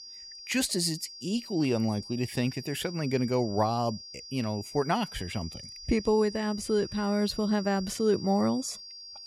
Just as it's equally unlikely to think that they're suddenly gonna go rob you know Fort Knox or something. People with absolute powers will have absolute morals.